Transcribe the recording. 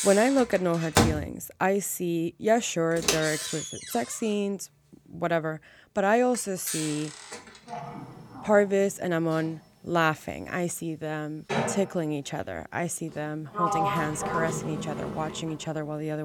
when I look at No Hard Feelings, I see yeah, sure, there are explicit sex scenes, whatever, but I also see parvis and amon laughing i see them tickling each other i see them holding hands caressing each other watching each other while the